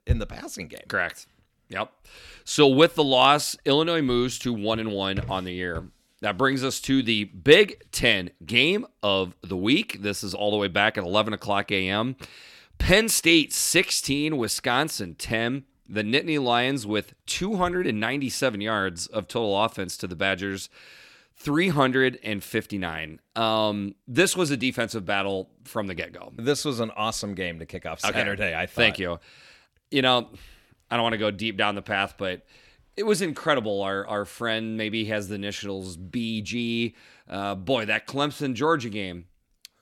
in the passing game. Correct. Yep. So with the loss, Illinois moves to one and one on the year. That brings us to the Big Ten game of the week. This is all the way back at 11 o'clock a.m. Penn State 16, Wisconsin 10. The Nittany Lions with 297 yards of total offense to the Badgers 359. Um, this was a defensive battle from the get go. This was an awesome game to kick off Saturday. Okay. I thought. Thank you. You know, I don't want to go deep down the path, but. It was incredible. Our our friend maybe has the initials B G. Uh, boy, that Clemson Georgia game.